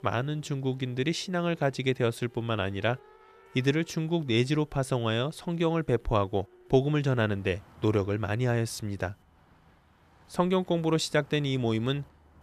많은 중국인들이 신앙을 가지게 되었을 뿐만 아니라 이들을 중국 내지로 파송하여 성경을 배포하고 복음을 전하는데 노력을 많이 하였습니다. 성경 공부로 시작된 이 모임은